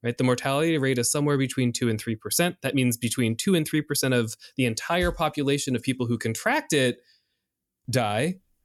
right? The mortality rate is somewhere between two and 3%. That means between two and 3% of the entire population of people who contract it die, right?